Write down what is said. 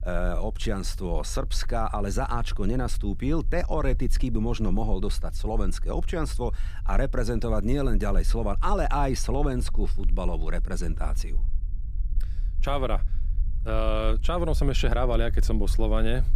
e, občianstvo Srbska, ale za Ačko nenastúpil, teoreticky by možno mohol dostať slovenské občianstvo a reprezentovať nielen ďalej Slovan, ale aj slovenskú futbalovú reprezentáciu. Čavra. Čavrom som ešte hrával, ja keď som bol Slovane